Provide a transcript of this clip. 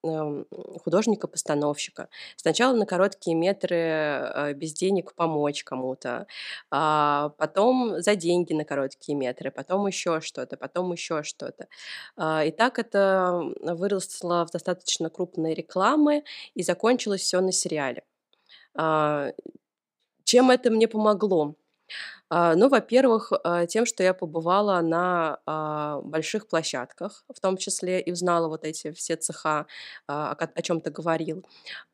художника-постановщика. Сначала на короткие метры без денег помочь кому-то, потом за деньги на короткие метры, потом еще что-то, потом еще что-то, и так это выросло в достаточно крупные рекламы и закончилось все на сериале. Чем это мне помогло? Ну, во-первых, тем, что я побывала на больших площадках, в том числе и узнала вот эти все цеха, о чем-то говорил.